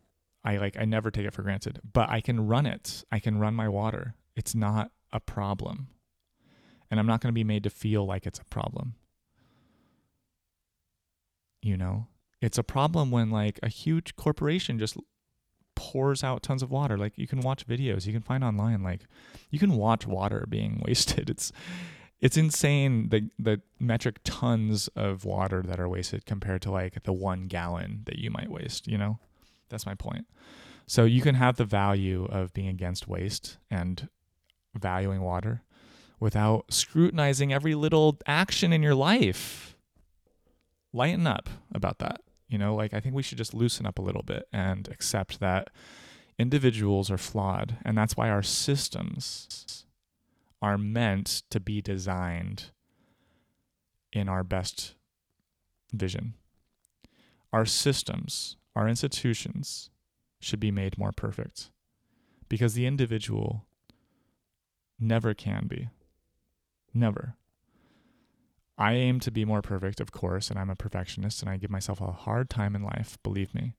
I like I never take it for granted, but I can run it. I can run my water. It's not a problem. And I'm not going to be made to feel like it's a problem. You know, it's a problem when like a huge corporation just pours out tons of water. Like you can watch videos, you can find online like you can watch water being wasted. It's it's insane the the metric tons of water that are wasted compared to like the one gallon that you might waste, you know? That's my point. So, you can have the value of being against waste and valuing water without scrutinizing every little action in your life. Lighten up about that. You know, like I think we should just loosen up a little bit and accept that individuals are flawed. And that's why our systems are meant to be designed in our best vision. Our systems, our institutions, should be made more perfect because the individual never can be. Never. I aim to be more perfect, of course, and I'm a perfectionist and I give myself a hard time in life, believe me,